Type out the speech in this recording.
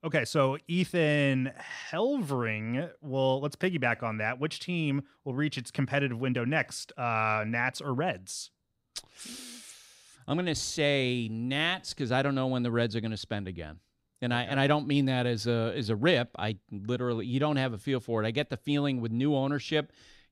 Okay. So Ethan Helvering well, let's piggyback on that. Which team will reach its competitive window next? Uh, Nats or Reds? I'm gonna say Nats, because I don't know when the Reds are gonna spend again. And yeah. I and I don't mean that as a as a rip. I literally you don't have a feel for it. I get the feeling with new ownership,